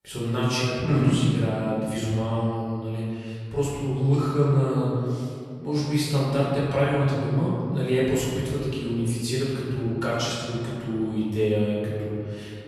Начина по mm-hmm. който си играят, визуално, нали? просто лъха на... Може би стандарт е правилната дума. Нали, Apple се опитва да ги унифицират като качество и като идея и като...